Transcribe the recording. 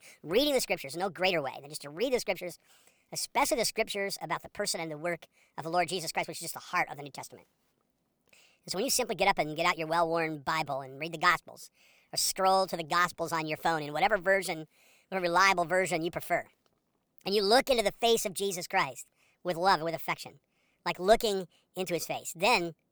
reading the scriptures. No greater way than just to read the scriptures, especially the scriptures about the person and the work of the Lord Jesus Christ, which is just the heart of the New Testament. And so when you simply get up and get out your well worn Bible and read the Gospels, or scroll to the Gospels on your phone in whatever version. Or a reliable version you prefer and you look into the face of Jesus Christ with love with affection like looking into his face then